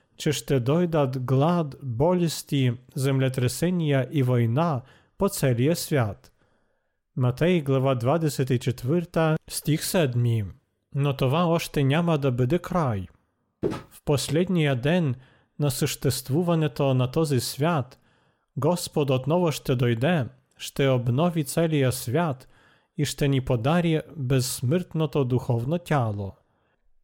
че ще дојдат глад, болести, землетресения и война по целиот свят. Матей глава 24 стих 7. Но това още няма да бъде край. В последния ден на съществуване на този свят Господ отново ще дойде, ще обнови целият свят и ще ни подари бессмертното духовно тяло.